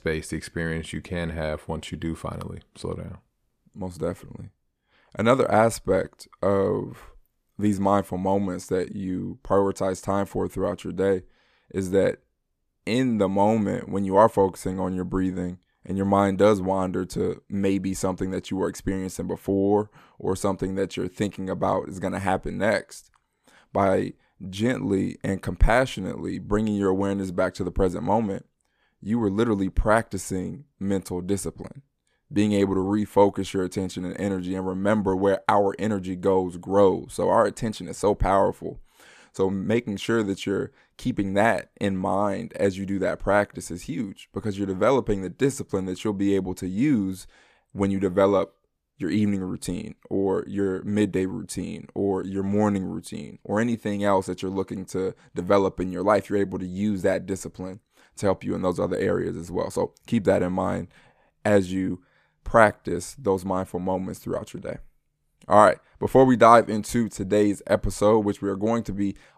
the experience you can have once you do finally slow down. Most definitely. Another aspect of, these mindful moments that you prioritize time for throughout your day is that in the moment when you are focusing on your breathing and your mind does wander to maybe something that you were experiencing before or something that you're thinking about is going to happen next, by gently and compassionately bringing your awareness back to the present moment, you are literally practicing mental discipline. Being able to refocus your attention and energy and remember where our energy goes grows. So, our attention is so powerful. So, making sure that you're keeping that in mind as you do that practice is huge because you're developing the discipline that you'll be able to use when you develop your evening routine or your midday routine or your morning routine or anything else that you're looking to develop in your life. You're able to use that discipline to help you in those other areas as well. So, keep that in mind as you. Practice those mindful moments throughout your day. All right, before we dive into today's episode, which we are going to be